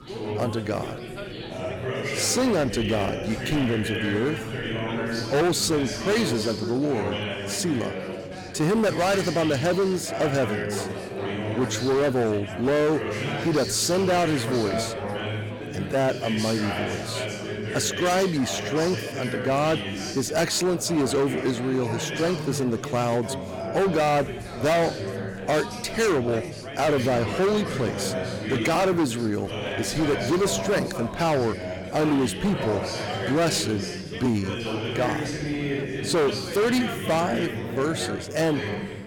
unto God. Sing unto God, ye kingdoms of the earth. O sing praises unto the Lord, Selah, to him that rideth upon the heavens of heavens, which were of old. Lo, he doth send out his voice. And that a mighty voice. Ascribe ye strength unto God. His excellency is over Israel. His strength is in the clouds. O God, thou art terrible out of thy holy place. The God of Israel is he that giveth strength and power unto his people. Blessed be God. So 35 verses. And